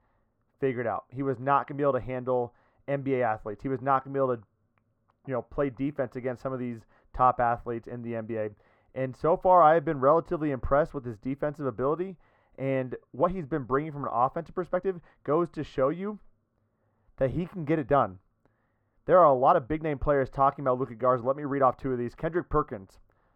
figured out. He was not going to be able to handle NBA athletes. He was not going to be able to you know, play defense against some of these top athletes in the NBA. And so far I have been relatively impressed with his defensive ability and what he's been bringing from an offensive perspective goes to show you that he can get it done. There are a lot of big name players talking about Luka Garza. Let me read off two of these. Kendrick Perkins